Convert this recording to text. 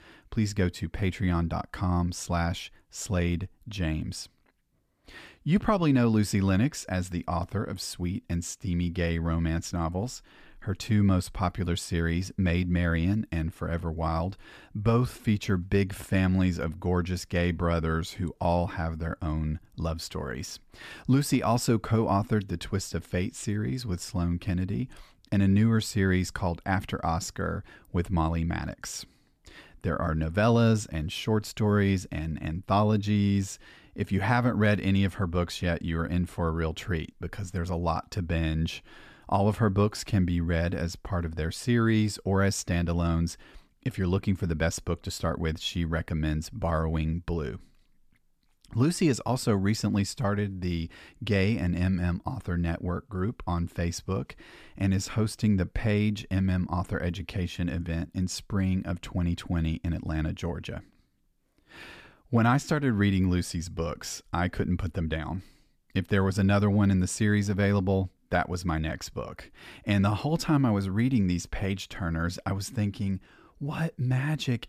please go to patreon.com slash sladejames you probably know Lucy Lennox as the author of Sweet and Steamy Gay romance novels. Her two most popular series, Maid Marion and Forever Wild, both feature big families of gorgeous gay brothers who all have their own love stories. Lucy also co-authored the Twist of Fate series with Sloan Kennedy and a newer series called After Oscar with Molly Maddox. There are novellas and short stories and anthologies, if you haven't read any of her books yet, you are in for a real treat because there's a lot to binge. All of her books can be read as part of their series or as standalones. If you're looking for the best book to start with, she recommends Borrowing Blue. Lucy has also recently started the Gay and MM Author Network group on Facebook and is hosting the Page MM Author Education event in spring of 2020 in Atlanta, Georgia. When I started reading Lucy's books, I couldn't put them down. If there was another one in the series available, that was my next book. And the whole time I was reading these page turners, I was thinking, what magic